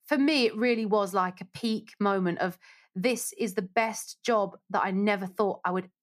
for me it really was like a peak moment of this is the best job that i never thought i would